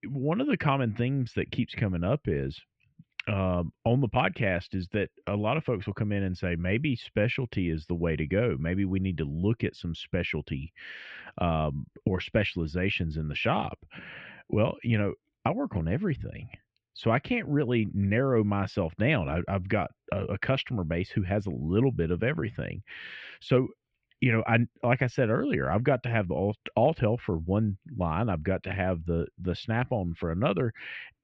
one of the common things that keeps coming up is uh, on the podcast is that a lot of folks will come in and say maybe specialty is the way to go maybe we need to look at some specialty um, or specializations in the shop well you know i work on everything so I can't really narrow myself down. I, I've got a, a customer base who has a little bit of everything. So, you know, I, like I said earlier, I've got to have the all tell for one line. I've got to have the, the snap on for another.